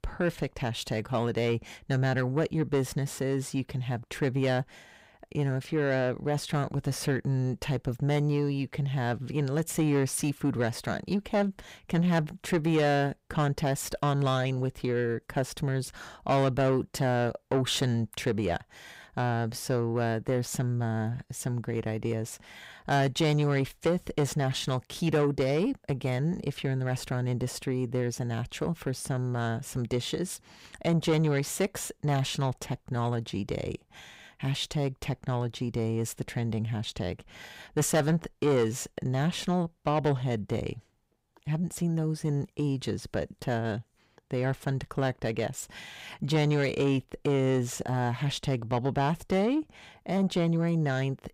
perfect hashtag holiday. No matter what your business is, you can have trivia. You know, if you're a restaurant with a certain type of menu, you can have. You know, let's say you're a seafood restaurant, you can have, can have trivia contest online with your customers, all about uh, ocean trivia. Uh, so uh, there's some, uh, some great ideas. Uh, January 5th is National Keto Day. Again, if you're in the restaurant industry, there's a natural for some, uh, some dishes. And January 6th, National Technology Day. Hashtag technology day is the trending hashtag. The seventh is National Bobblehead Day. I haven't seen those in ages, but... Uh, they are fun to collect, I guess. January 8th is uh, hashtag bubble bath day. And January 9th